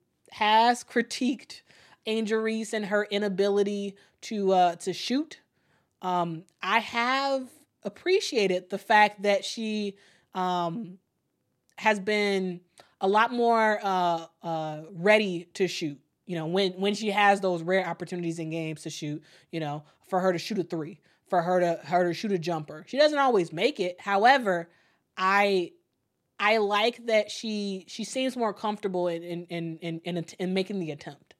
has critiqued Angel Reese and her inability to uh, to shoot, um, I have appreciated the fact that she um, has been a lot more uh, uh, ready to shoot you know when when she has those rare opportunities in games to shoot you know for her to shoot a three for her to her to shoot a jumper she doesn't always make it however i i like that she she seems more comfortable in in in, in, in making the attempt